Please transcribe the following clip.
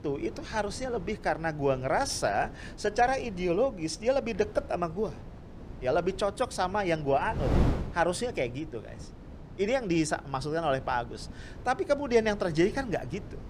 itu harusnya lebih karena gue ngerasa secara ideologis dia lebih deket sama gue ya lebih cocok sama yang gue anut harusnya kayak gitu guys ini yang dimaksudkan oleh pak agus tapi kemudian yang terjadi kan nggak gitu